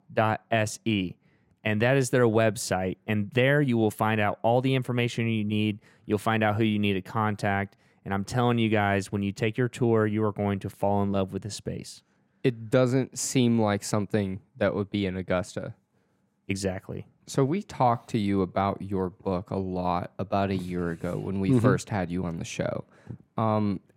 and that is their website. And there you will find out all the information you need. You'll find out who you need to contact. And I'm telling you guys, when you take your tour, you are going to fall in love with the space it doesn't seem like something that would be in augusta exactly so we talked to you about your book a lot about a year ago when we mm-hmm. first had you on the show um,